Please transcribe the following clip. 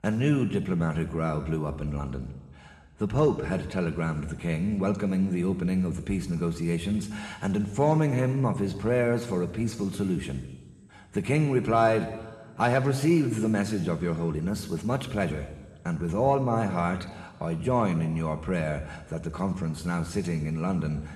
a new diplomatic row blew up in London. The Pope had telegrammed the King, welcoming the opening of the peace negotiations and informing him of his prayers for a peaceful solution. The King replied, I have received the message of your holiness with much pleasure. And with all my heart, I join in your prayer that the conference now sitting in London